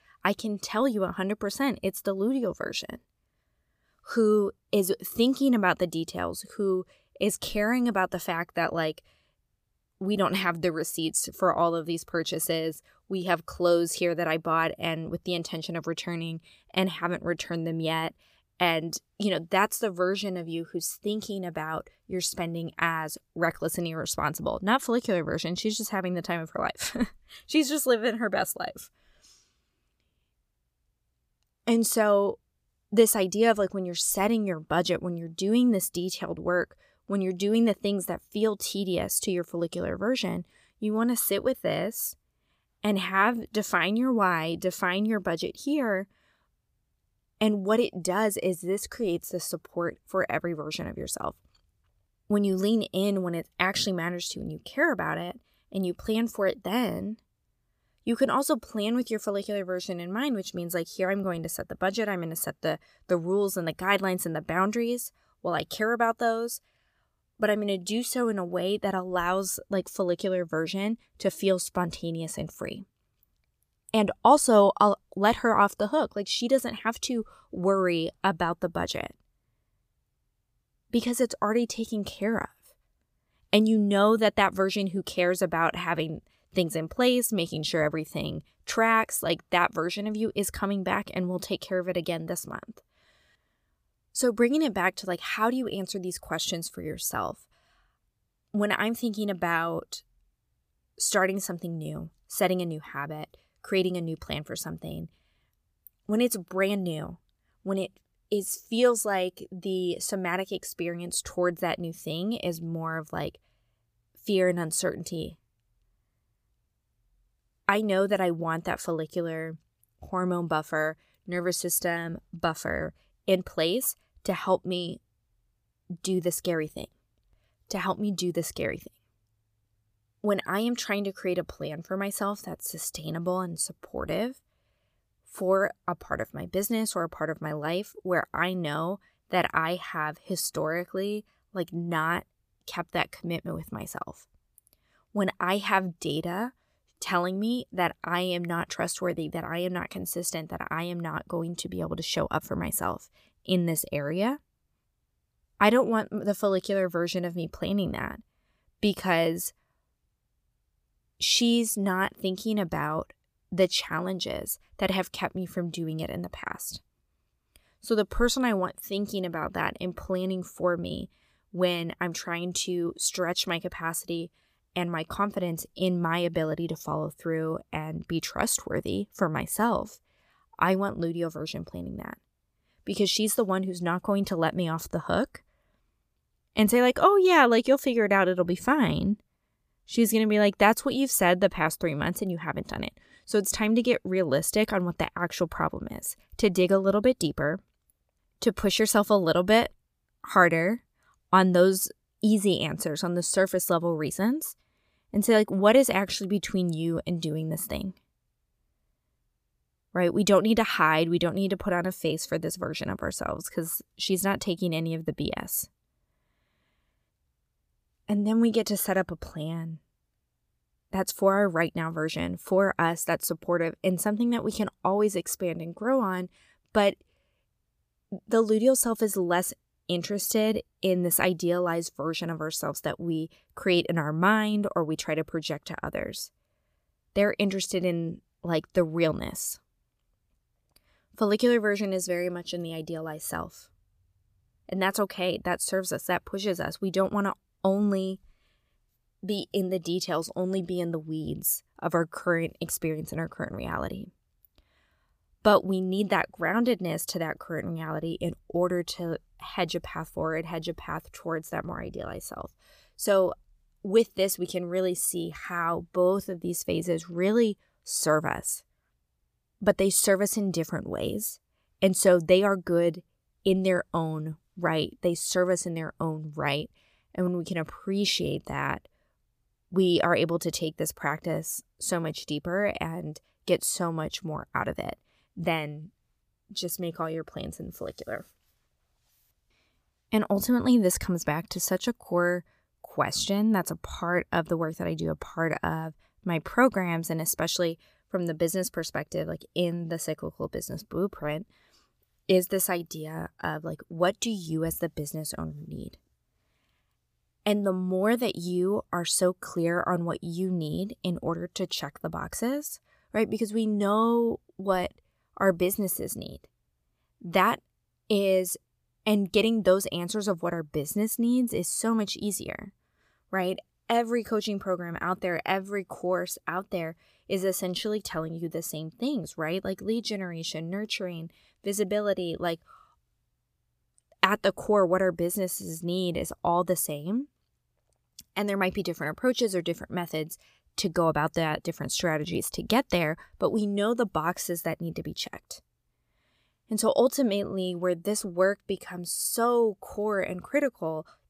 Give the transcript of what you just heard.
I can tell you 100%, it's the ludio version. Who is thinking about the details, who is caring about the fact that, like, we don't have the receipts for all of these purchases. We have clothes here that I bought and with the intention of returning and haven't returned them yet. And, you know, that's the version of you who's thinking about your spending as reckless and irresponsible. Not follicular version. She's just having the time of her life. She's just living her best life. And so. This idea of like when you're setting your budget, when you're doing this detailed work, when you're doing the things that feel tedious to your follicular version, you want to sit with this and have define your why, define your budget here. And what it does is this creates the support for every version of yourself. When you lean in when it actually matters to you and you care about it and you plan for it, then you can also plan with your follicular version in mind which means like here i'm going to set the budget i'm going to set the the rules and the guidelines and the boundaries while i care about those but i'm going to do so in a way that allows like follicular version to feel spontaneous and free and also i'll let her off the hook like she doesn't have to worry about the budget because it's already taken care of and you know that that version who cares about having Things in place, making sure everything tracks, like that version of you is coming back and we'll take care of it again this month. So, bringing it back to like, how do you answer these questions for yourself? When I'm thinking about starting something new, setting a new habit, creating a new plan for something, when it's brand new, when it is, feels like the somatic experience towards that new thing is more of like fear and uncertainty. I know that I want that follicular hormone buffer, nervous system buffer in place to help me do the scary thing. To help me do the scary thing. When I am trying to create a plan for myself that's sustainable and supportive for a part of my business or a part of my life where I know that I have historically like not kept that commitment with myself. When I have data Telling me that I am not trustworthy, that I am not consistent, that I am not going to be able to show up for myself in this area. I don't want the follicular version of me planning that because she's not thinking about the challenges that have kept me from doing it in the past. So the person I want thinking about that and planning for me when I'm trying to stretch my capacity. And my confidence in my ability to follow through and be trustworthy for myself. I want Ludio version planning that because she's the one who's not going to let me off the hook and say, like, oh, yeah, like you'll figure it out. It'll be fine. She's going to be like, that's what you've said the past three months and you haven't done it. So it's time to get realistic on what the actual problem is, to dig a little bit deeper, to push yourself a little bit harder on those easy answers, on the surface level reasons. And say, like, what is actually between you and doing this thing? Right? We don't need to hide. We don't need to put on a face for this version of ourselves because she's not taking any of the BS. And then we get to set up a plan that's for our right now version, for us, that's supportive and something that we can always expand and grow on. But the luteal self is less. Interested in this idealized version of ourselves that we create in our mind or we try to project to others. They're interested in like the realness. Follicular version is very much in the idealized self. And that's okay. That serves us. That pushes us. We don't want to only be in the details, only be in the weeds of our current experience and our current reality. But we need that groundedness to that current reality in order to hedge a path forward, hedge a path towards that more idealized self. So, with this, we can really see how both of these phases really serve us, but they serve us in different ways. And so, they are good in their own right, they serve us in their own right. And when we can appreciate that, we are able to take this practice so much deeper and get so much more out of it. Then just make all your plans in the follicular. And ultimately, this comes back to such a core question that's a part of the work that I do, a part of my programs, and especially from the business perspective, like in the cyclical business blueprint, is this idea of like, what do you as the business owner need? And the more that you are so clear on what you need in order to check the boxes, right? Because we know what. Our businesses need that is, and getting those answers of what our business needs is so much easier, right? Every coaching program out there, every course out there is essentially telling you the same things, right? Like lead generation, nurturing, visibility, like at the core, what our businesses need is all the same. And there might be different approaches or different methods. To go about that, different strategies to get there, but we know the boxes that need to be checked. And so ultimately, where this work becomes so core and critical